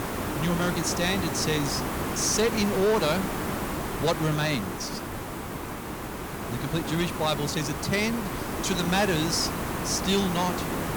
The New American Standard says, Set in order what remains. The complete Jewish Bible says, Attend to the matters still not